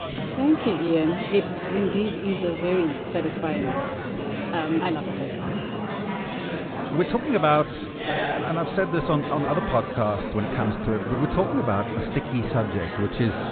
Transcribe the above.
Thank you, Ian. It indeed is a very satisfying role. Um, I love what I do. Yeah. We're talking about, and I've said this on, on other podcasts when it comes to it, but we're talking about a sticky subject, which is